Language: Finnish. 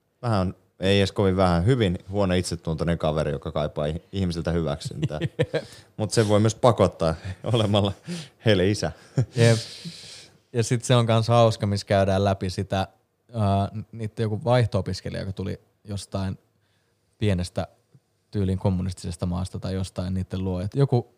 Vähän ei edes kovin vähän hyvin, huono itsetuntoinen kaveri, joka kaipaa ihmisiltä hyväksyntää. Mutta se voi myös pakottaa olemalla heille isä. ja ja sitten se on myös hauska, missä käydään läpi sitä, uh, niitä joku vaihtoopiskelija, joka tuli jostain pienestä tyylin kommunistisesta maasta tai jostain niiden että Joku